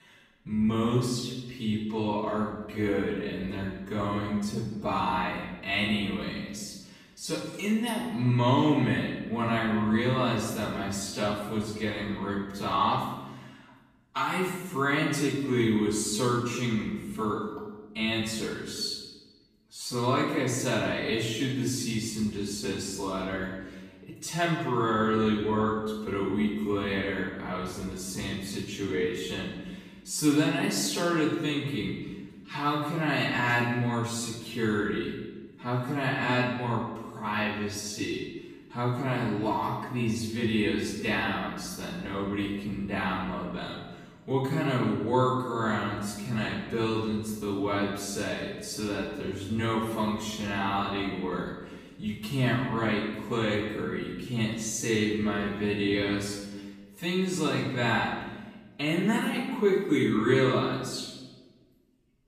most people are good and they're going to buy anyways. So, in that moment when I realized that my stuff was getting ripped off, I frantically was searching for answers. So, like I said, I issued the cease and desist letter. It temporarily worked, but a week later, I was in the same situation. So then I started thinking how can I add more security? How can I add more privacy? How can I lock these videos down so that nobody can download them? What kind of workarounds can I build into the website so that there's no functionality where you can't right click or you can't save my videos? Things like that. And then I quickly realized